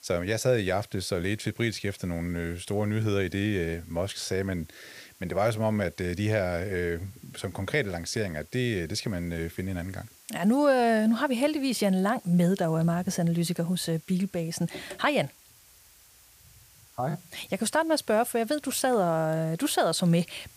Så jeg sad i aften så lidt febrilsk efter nogle store nyheder i det, Mosk sagde, men, men det var jo som om, at de her som konkrete lanceringer, det, det skal man finde en anden gang. Ja, nu, nu har vi heldigvis Jan Lang med, der jo er markedsanalytiker hos bilbasen. Hej Jan! Hej. Jeg kan starte med at spørge, for jeg ved, du sad og, du så altså med.